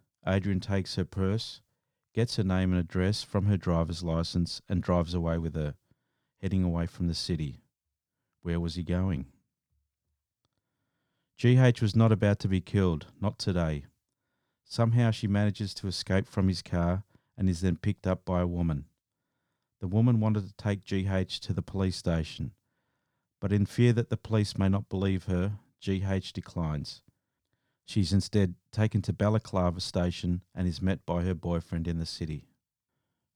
Adrian takes her purse, gets her name and address from her driver's license, and drives away with her, heading away from the city. Where was he going? GH was not about to be killed, not today. Somehow she manages to escape from his car and is then picked up by a woman. The woman wanted to take GH to the police station. But in fear that the police may not believe her, G. H. declines. She is instead taken to Balaclava station and is met by her boyfriend in the city.